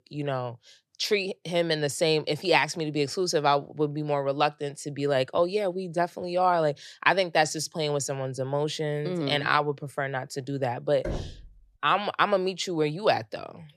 you know treat him in the same if he asked me to be exclusive i would be more reluctant to be like oh yeah we definitely are like i think that's just playing with someone's emotions mm-hmm. and i would prefer not to do that but I'm I'm gonna meet you where you at though.